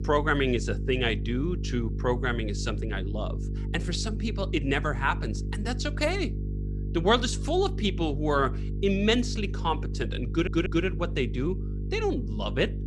programming is a thing I do to programming is something I love. And for some people, it never happens. And that's okay the world is full of people who are immensely competent and good at what they do they don't love it